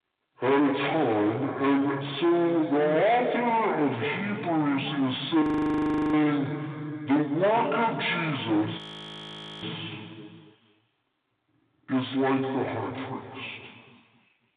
at a time. And so the author of Hebrews is saying the work of Jesus is like the high priest.